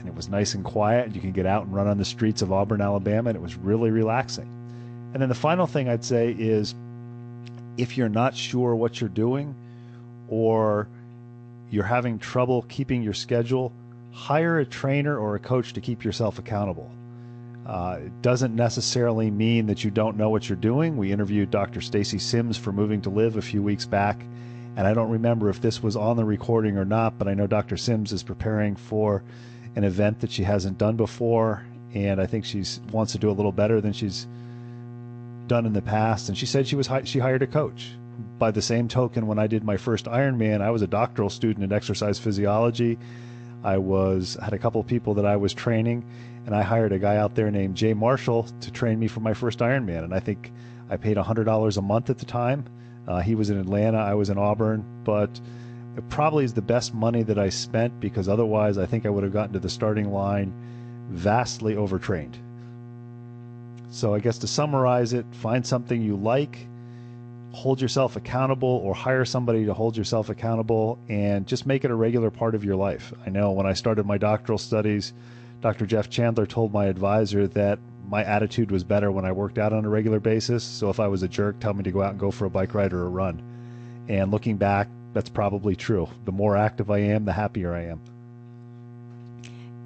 it was nice and quiet and you can get out and run on the streets of auburn alabama and it was really relaxing and then the final thing i'd say is if you're not sure what you're doing or you're having trouble keeping your schedule hire a trainer or a coach to keep yourself accountable uh, it doesn't necessarily mean that you don't know what you're doing we interviewed dr stacy sims for moving to live a few weeks back and I don't remember if this was on the recording or not, but I know Dr. Sims is preparing for an event that she hasn't done before and I think she wants to do a little better than she's done in the past and she said she was she hired a coach. By the same token, when I did my first Ironman, I was a doctoral student in exercise physiology. I was had a couple of people that I was training and I hired a guy out there named Jay Marshall to train me for my first Ironman and I think I paid $100 a month at the time. Uh, he was in Atlanta, I was in Auburn, but it probably is the best money that I spent because otherwise I think I would have gotten to the starting line vastly overtrained. So, I guess to summarize it, find something you like, hold yourself accountable, or hire somebody to hold yourself accountable, and just make it a regular part of your life. I know when I started my doctoral studies, Dr. Jeff Chandler told my advisor that my attitude was better when I worked out on a regular basis. So, if I was a jerk, tell me to go out and go for a bike ride or a run. And looking back, that's probably true. The more active I am, the happier I am.